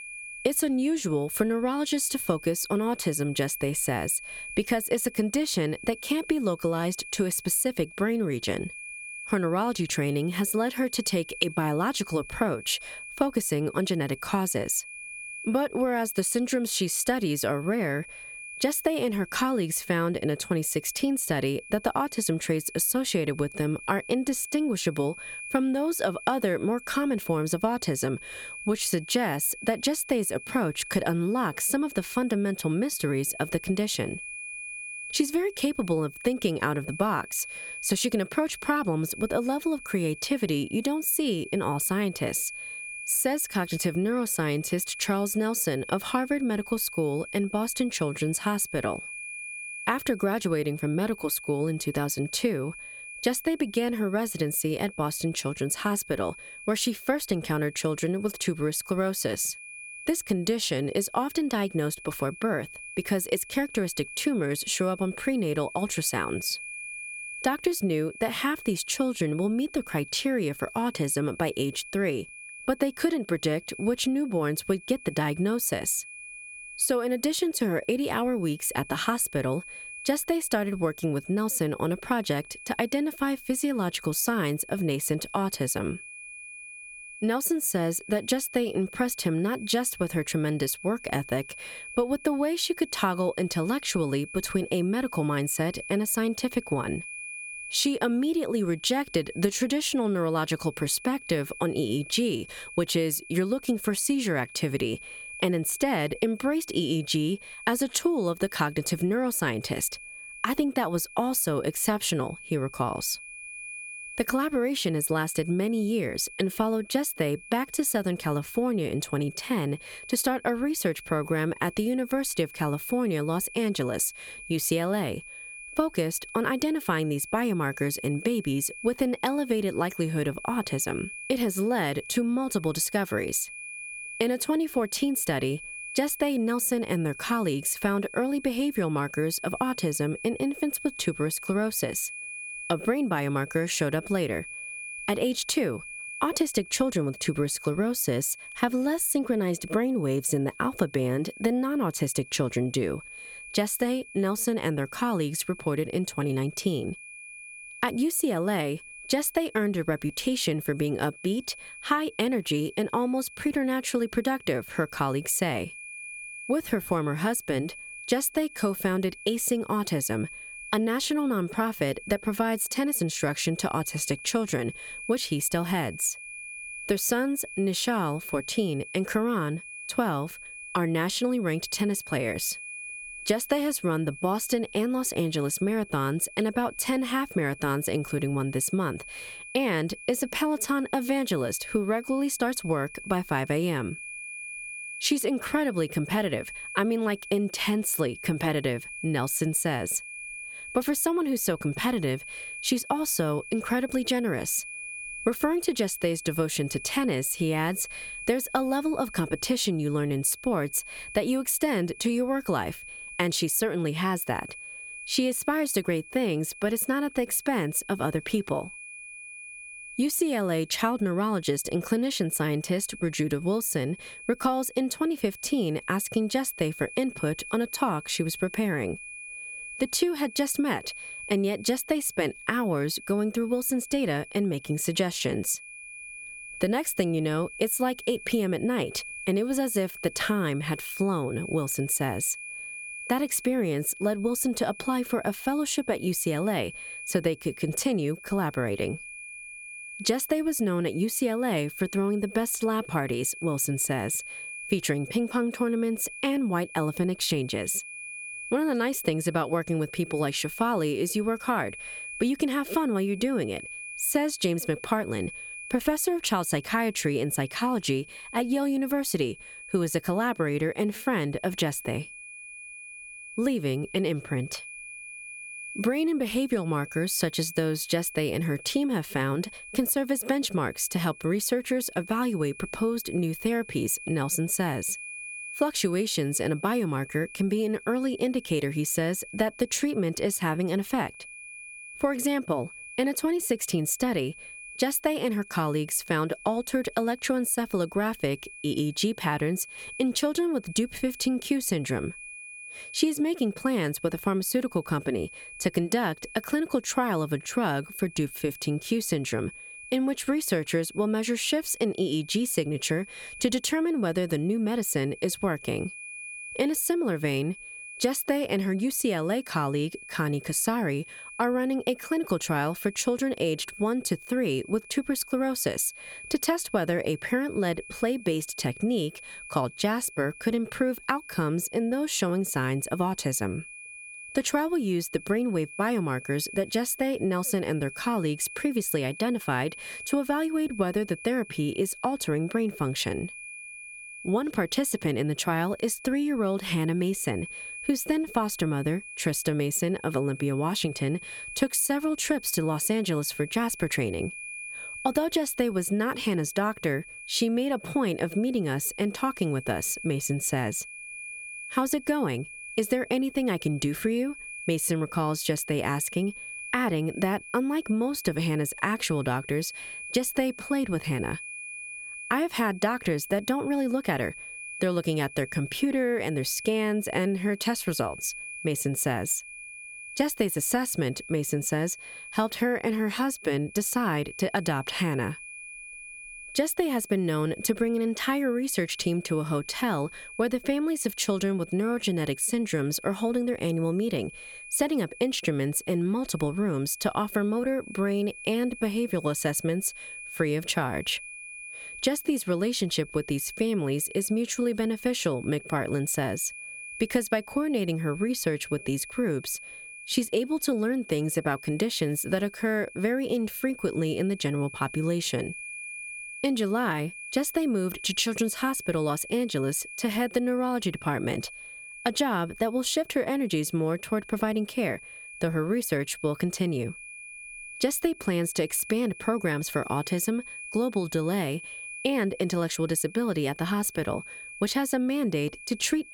it's unusual for neurologists to focus on autism just they says because it's a condition that can't be localized to a specific brain region her neurology training has led her to take a biological approach focusing on genetic causes but whereas the syndromes she studies are rare just they and her colleagues found in a 2016 study that the autism traits associated with them are indistinguishable from those of other, more common forms of autism, which suggests that Jeste's approach could unlock some of the fundamental mysteries of the condition. She's very capable of thinking out of the box, so she can approach problems with a level of creativity you don't see in all scientists. Says cognitive neuroscientist Charles Nelson of Harvard Medical School and Boston Children's Hospital. After graduating from medical school in 2002, Jeste began her residency at Boston Children's Hospital, where she first encountered children with tuberous sclerosis. This condition is often diagnosed before birth because its characteristic tumors show up on prenatal ultrasounds. Doctors knew that half these children will meet the criteria for autism by age three. But they couldn't predict which newborns would get the diagnosis. So, in addition to her 80 hour weeks at the hospital, Jeste started working with Nelson on a project to identify physiological signs of nascent autism. Nelson says that Jeste impressed him not just with her tremendous work ethic, but with the way she could toggle intellectually between a medical mindset and a scientific one. She immediately rejected the traditional neurological perspective on EEG, which is you're looking for seizure activity, and instead embraced EEG as a tool of the cognitive neuroscientist. I think that was also exceptional, he recalls. The collaboration has lasted many years and followed Jeste back to Southern California in 2010 to start a research program at the University of California, Los Angeles, UCLA. Focused on identifying these biomarkers in babies with an elevated likelihood of autism. It has led to multiple discoveries. In a 2014 study, Jeste Nelson and their colleagues found early behavioral markers of autism in infants with tuberous sclerosis. A brain biomarker showed up later. At age two, autistic children with tuberous sclerosis have less synchronized brain waves in the alpha band than non autistic children do. Jeste, Nelson, and their colleagues reported in 2019. At UCLA, Jeste earned a reputation for being upbeat, high energy, and almost preternaturally productive, her colleagues say. With her former husband, Jeste co founded Acing Autism, a national nonprofit that provides tennis instruction to autistic children, which he still heads. Their sons, Nishal, 14, and Karan, 12, are nationally ranked tennis players. Jeste has run the Boston and Los Angeles marathons and about 10 half marathons, including one this month, and is a peloton evangelist who regularly starts work by 5 a.m. She's incredibly competitive, I mean, like intensely competitive, Nelson says. But for someone who's so competitive, she's also incredibly generous. Referring to Jeste's devotion to tennis, he adds, There's a level of competition you learn in sports that you extend to your work life. And she certainly has that. She aspires to great things, but it's not at the expense of other people. UCLA child neurologist and clinician scientist Rajuda Wilson recalls in 2015 asking Jeste for input on a talk she was preparing. The two had just met, and yet just they spent hours going through Wilson's data and making suggestions. The next thing you know, it's like 8 p.m. at night, and it was as if the time had flown, Wilson says that experience led wilson to apply for a fellowship at ucla so they could continue collaborating jeste was known at ucla for throwing the best lab parties wilson says featuring ping pong tournaments and white elephant exchanges one of the nice things about working with people like shafali is you work hard but you can have fun while you're doing it says james McPartland, professor of child psychiatry and psychology at yale university who is a collaborator and friend of jeste Leaving an imprint. Brain and behavioral markers, such as those Jeste and her team have found, can serve as benchmarks to help researchers evaluate proposed new therapies, Nelson says. Fluctuations in a biomarker can be an early indicator, he says, that the treatment is having an effect. For example, in a 2016 study, Jeste and her colleagues found altered electroencephalographic EEG patterns in children with Dupe 15Q syndrome she is making plans with a pharmaceutical company to conduct a clinical trial of a drug for dupe-15q syndrome in which researchers will measure shifts in eeg signature to determine whether the new medicine is working in a similar vein jeste and her ucla colleague connie kasari are running a clinical trial for children aged one to three with tuberous sclerosis to test whether a parent-led play-based technique called Jasper could improve outcomes in those showing signs of autism. The trial will use the brainwave biomarkers that Jeste Nelson and their colleagues previously identified to evaluate whether the therapy is altering brain function. One participant in the trial is three-year-old Hannah Mason whose then foster mother trista mason of olympia washington took several trips to los angeles for jasper training although just they was not hannah's doctor she made a point of meeting us and talking with us mason says. how's it going is there anything i can do for you mason recalls just they asking adding that unlike most of hannah's actual doctors just they played with hannah i have had doctors that don't really look at her. They're looking at their computer and their scans and her test results, Mason says. Jeste's assessment, Mason says, helped her and her husband decide to adopt Hannah. Jeste has been known to bring an entire research team to a hotel where the families of children with neurogenetic syndromes are holding their annual meeting, setting up instruments in multiple rooms to offer motor, brain, and behavioral assessments free of charge. Jeste's relationship with these families is mutually beneficial, McPartland says, because by coordinating her research with these groups, she's able to learn things about conditions that occur very infrequently in the general population. In July, they moved to Children's Hospital Los Angeles to head the neurology department, a job that will shift her energies more toward providing care, though her research will continue. they plans to expand programs for autism, global delay, and intellectual disability at the hospital, which has a mandate to treat